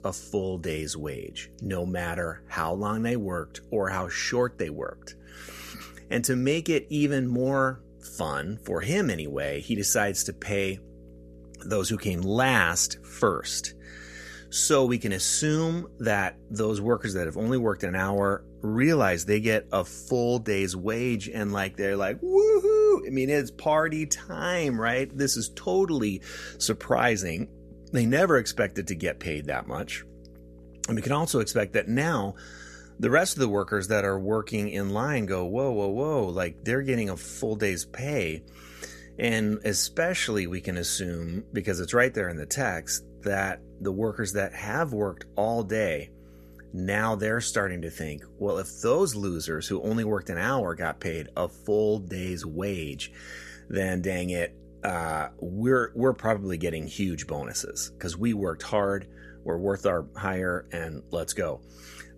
a full day's wage no matter how long they worked or how short they worked. And to make it even more fun for him anyway, he decides to pay those who came last first. So we can assume that those workers that have only worked an hour realize they get a full day's wage and like they're like I mean, it's party time, right? This is totally surprising. They never expected to get paid that much. And we can also expect that now the rest of the workers that are working in line go, whoa, whoa, whoa. Like they're getting a full day's pay. And especially we can assume, because it's right there in the text, that the workers that have worked all day. Now they're starting to think, well, if those losers who only worked an hour got paid a full day's wage, then dang it, uh, we're, we're probably getting huge bonuses because we worked hard, we're worth our hire, and let's go.